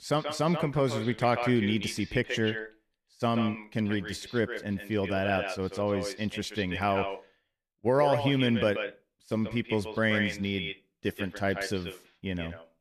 some some composers we talk to need to see picture some can read the script and feel that out so it's always interesting how we're all human but some people's brains need different types of you know